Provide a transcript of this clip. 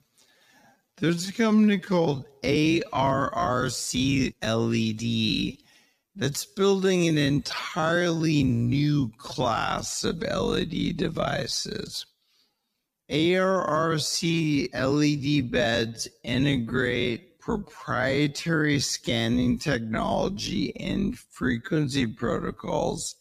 There's a company called ARRC LED that's building an entirely new class of LED devices. ARRC LED beds integrate proprietary scanning technology and frequency protocols